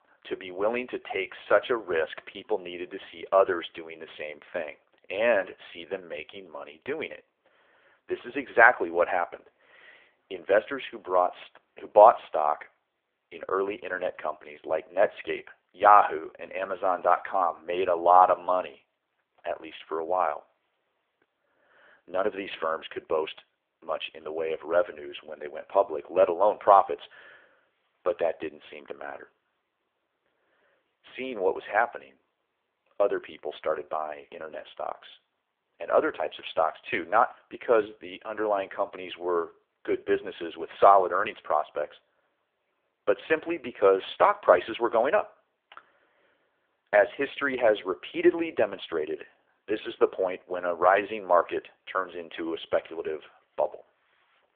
to be willing to take such a risk people needed to see others doing the same thing and see them making money doing it. This is exactly what happened. Investors who brought st- who bought stock in early internet companies like Netscape Yahoo and Amazon.com made a lot of money, at least for a while. None of these firms could boast much in the way of revenues when they went public, let alone profits, but that didn't seem to matter. Seeing what was happening, other people started buying internet stocks and other types of stocks too, not because the underlying companies were good businesses with solid earnings prospects, but simply because stock prices were going up. As history has repeatedly demonstrated, this is the point when a rising market turns into a speculative bubble.